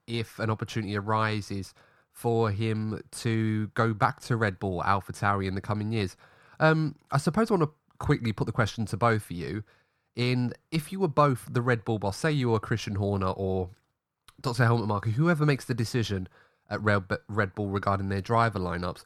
if an opportunity arises for him to go back to Red Bull AlphaTauri in the coming years. Um, I suppose I want to quickly put the question to both of you. in If you were both the Red Bull boss, say you were Christian Horner or Dr. Helmut Marker, whoever makes the decision, at Red Bull regarding their driver lineups